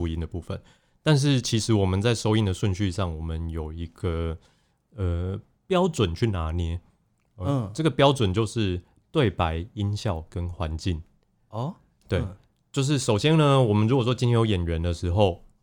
音的部分。嗯但是其实我们在收音的顺序上，我们有一个呃标准去拿捏，嗯、哦，这个标准就是对白、音效跟环境。哦，对、嗯，就是首先呢，我们如果说今天有演员的时候